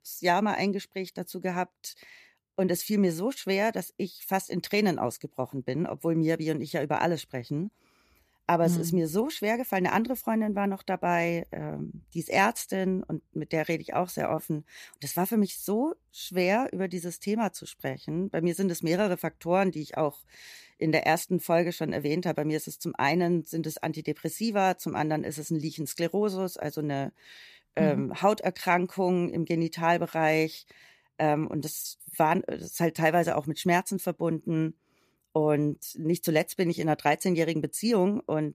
Jahr mal ein Gespräch dazu gehabt, und es fiel mir so schwer, dass ich fast in Tränen ausgebrochen bin, obwohl Mirbi mir und ich ja über alles sprechen. Aber mhm. es ist mir so schwer gefallen. Eine andere Freundin war noch dabei, ähm, die ist Ärztin und mit der rede ich auch sehr offen. Und es war für mich so schwer, über dieses Thema zu sprechen. Bei mir sind es mehrere Faktoren, die ich auch in der ersten Folge schon erwähnt habe. Bei mir ist es zum einen sind es Antidepressiva, zum anderen ist es ein Lichensklerosus, also eine, ähm, mhm. Hauterkrankung im Genitalbereich. Ähm, und das war, das ist halt teilweise auch mit Schmerzen verbunden. Und nicht zuletzt bin ich in einer 13-jährigen Beziehung und